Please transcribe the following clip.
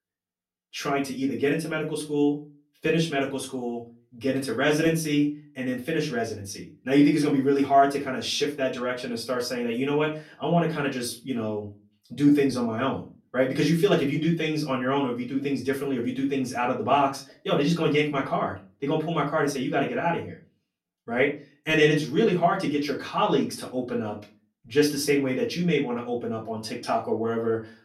trying to either get into medical school, finish medical school, get into residency, and then finish residency. Now, you think it's going to be really hard to kind of shift that direction and start saying that, you know what? I want to kind of just, you know, do things on my own right because you feel like if you do things on your own or if you do things differently or if you do things out of the box, yo they're just going to yank my card. They're going to pull my card and say you got to get out of here. Right? And then it's really hard to get your colleagues to open up just the same way that you may want to open up on TikTok or wherever